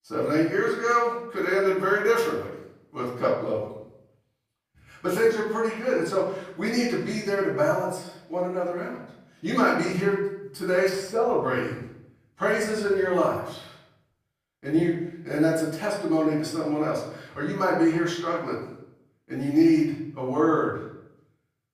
Seven, eight years ago, could have ended very differently with a couple of them. But things are pretty good. And so we need to be there to balance one another out. You might be here today celebrating. Praises in your lives, and, you, and that's a testimony to someone else. Or you might be here struggling, and you need a word